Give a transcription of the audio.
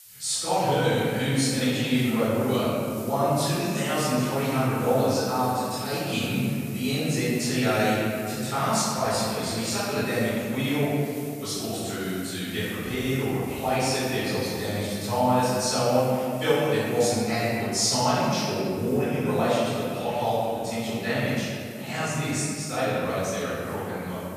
Scott Hearn, who's an engineer from Rotorua, won two thousand three hundred dollars after taking the NZTA. To task basically. So he suffered a damaged wheel, was forced to to get it repaired or replace it. There's obviously damage to tyres and so on. Felt that there wasn't adequate signage or warning in relation to the pothole for potential damage. How's this? State of the roads there are crook and